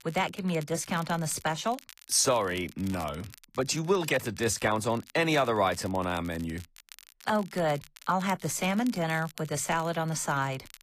Would that give me a discount on the special? Sorry, no. But you will get a discount on any other item on our menu. Oh, good. I'll have the salmon dinner with the salad on the side.